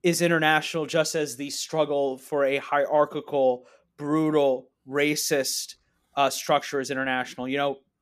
is international just as the struggle for a hierarchical brutal racist uh structure is international you know